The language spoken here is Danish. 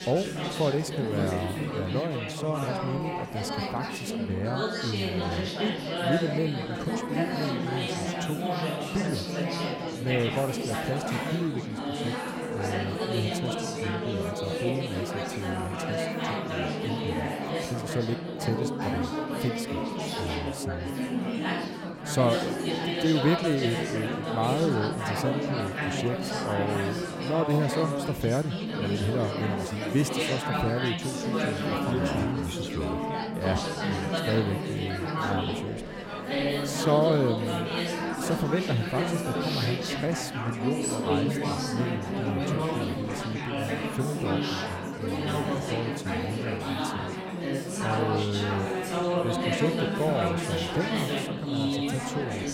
Og for at det skal være, være løgn, så er det også meningen, at der skal faktisk være en ø midt imellem, en kunstig ø mellem de her sådan, to byer, med, hvor der skal være plads til et byudviklingsprojekt øh, med 50.000 indbyggere, altså boligmasse til 50.000 indbyggere. Den skal så ligge tættest på den finske øh, side. Så det, det er jo virkelig et, et meget interessant øh, projekt, og når det her så står færdigt, jeg vil hellere vende om at sige, hvis det så står færdigt i 2024. når en slukker. Ja, men stadigvæk, det er meget ambitiøst. Så, øhm, så forventer han faktisk, at der kommer 50 millioner rejsende mellem de her to byer, det vil sige, at det er en femdobling end, øh, i forhold til det nuværende antal. Og øh, hvis projektet går som planlagt, så kan man altså tage toget,